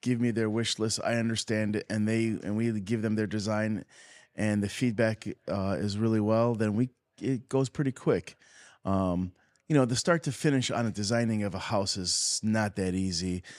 give me their wish list i understand it and they and we give them their design and the feedback uh, is really well then we it goes pretty quick um, you know the start to finish on a designing of a house is not that easy